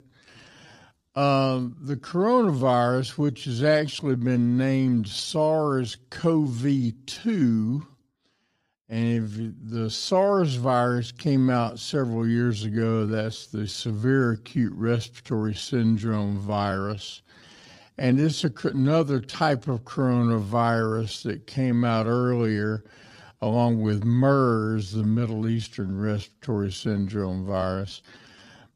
Uh, the coronavirus, which has actually been named SARS CoV 2, and if the SARS virus came out several years ago. That's the severe acute respiratory syndrome virus. And it's another type of coronavirus that came out earlier, along with MERS, the Middle Eastern respiratory syndrome virus.